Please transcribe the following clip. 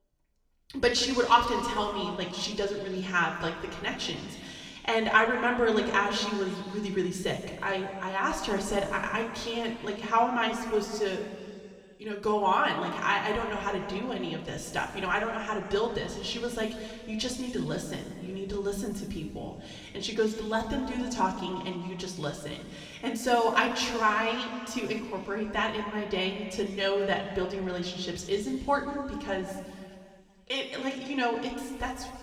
but she would often tell me like she doesn't really have like the connections and i remember like as she was really really sick i i asked her i said i, I can't like how am i supposed to you know, go on. Like, I, I don't know how to do any of this stuff. You know, I don't know how to build this. And she was like, You just need to listen. You need to listen to people. And she goes, Let them do the talking and you just listen. And so I try to incorporate that in my day to know that building relationships is important because. It, like you know it's that's